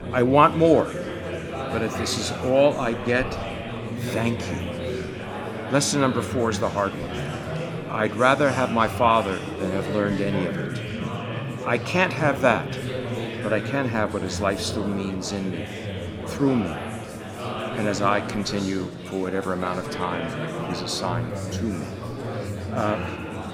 I want more, but if this is all I get, thank you. Lesson number four is the hard one. I'd rather have my father than have learned any of it. I can't have that, but I can have what his life still means in me, through me, and as I continue for whatever amount of time is assigned to me. Uh,